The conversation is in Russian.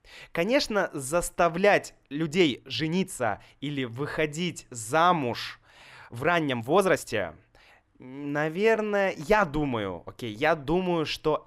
Конечно, заставлять людей жениться или выходить замуж в раннем возрасте, Наверное, я думаю, окей, okay, я думаю, что